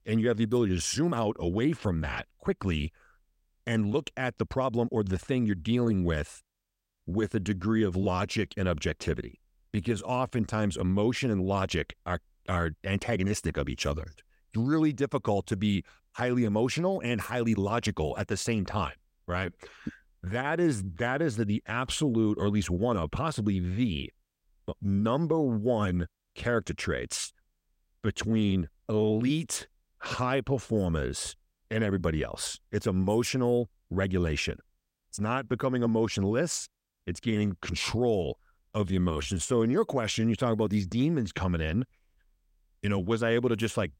and you have the ability to zoom out away from that quickly and look at the problem or the thing you're dealing with with a degree of logic and objectivity. Because oftentimes emotion and logic are, are antagonistic of each other. It's really difficult to be highly emotional and highly logical at the same time, right? That is that is the, the absolute, or at least one of possibly the but number one character traits between elite high performers and everybody else it's emotional regulation it's not becoming emotionless it's gaining control of the emotions so in your question you talk about these demons coming in you know was i able to just like